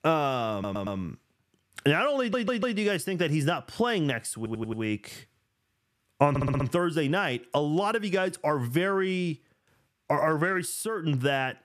um not only do you guys think that he's not playing next week on Thursday night, a lot of you guys are very are, are very certain that